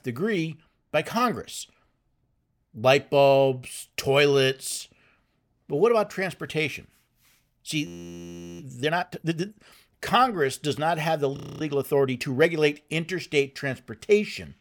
degree by Congress. Light bulbs, toilets, but what about transportation? See, they're not. T- the, the, Congress does not have the legal authority to regulate interstate transportation.